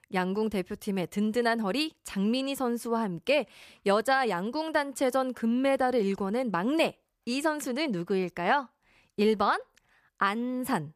양궁 대표팀의 든든한 허리 장민희 선수와 함께 여자 양궁 단체전 금메달을 일궈낸 막내 이 선수는 누구일까요? 1번 안산,